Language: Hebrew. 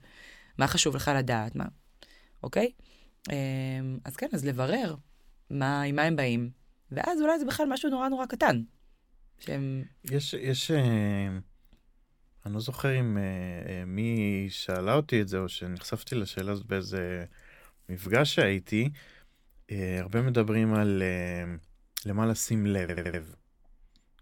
מה חשוב לך לדעת מה, אוקיי? אז כן, אז לברר, עם מה, מה הם באים. ואז אולי זה בכלל משהו נורא נורא קטן. שהם... יש, יש, אני לא זוכר אם מי שאלה אותי את זה או שנחשפתי לשאלה באיזה מפגש שהייתי, הרבה מדברים על למה לשים לב.